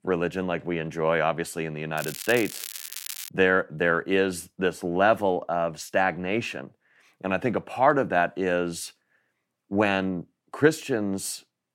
religion like we enjoy obviously in the united states there there is this level of stagnation and i think a part of that is when Christians,